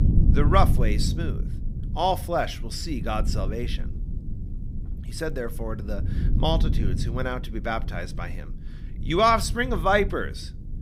the rough way smooth. All flesh will see God's salvation. He said, therefore, to the multitudes who went out to be baptized by him, You offspring of vipers!